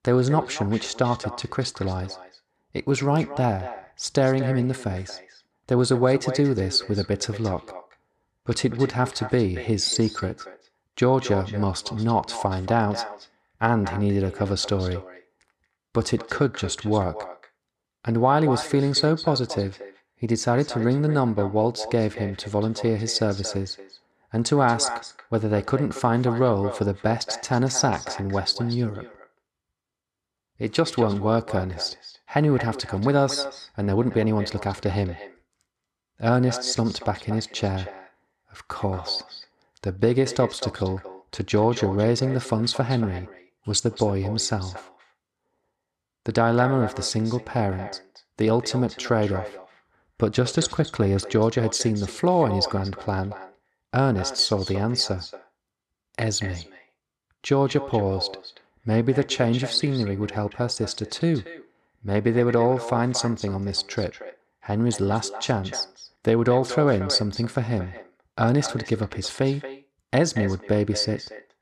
there was an option which started to crystallise. It was right there, staring him in the face. There was a way to do this with a bit of luck. But it would have to be his secret. Georgia must not find out, and he needed a cover story. But it could just work. And while he was feeling so positive, he decided to ring the number Waltz gave him to volunteer his services, and to ask whether they couldn't find a role for the best tenor sax in Western Europe. It just won't work, Ernest. Henry would have to come with us, and there wouldn't be anyone to look after him. Ernest slumped back in his chair. Of course, the biggest obstacle to Georgia raising the funds for Henry was the boy himself. The dilemma of the single parent, the ultimate trade off. But just as quickly as Georgia had seen the flaw in his grand plan, Ernest saw the answer Esme. Georgia paused. Maybe the change of scenery would help her sister too. Maybe they would all find something on this trip, Henry's last chance. They would all throw in something for him. Ernest would give up his fee. Esme would babysit